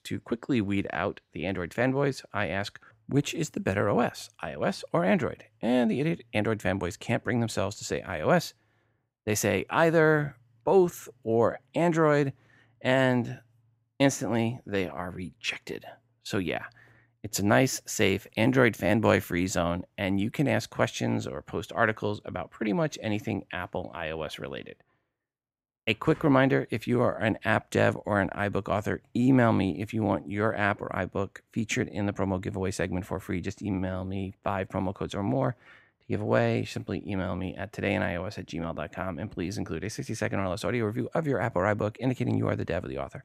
to quickly weed out the Android fanboys. I ask, which is the better OS, iOS or Android? And the idiot Android fanboys can't bring themselves to say iOS. They say either both or Android, and instantly they are rejected. So, yeah, it's a nice, safe Android fanboy free zone, and you can ask questions or post articles about pretty much anything Apple iOS related. A quick reminder, if you are an app dev or an iBook author, email me if you want your app or iBook featured in the promo giveaway segment for free. Just email me five promo codes or more to give away. Simply email me at todayinios at gmail.com and please include a 60-second or less audio review of your app or iBook indicating you are the dev or the author.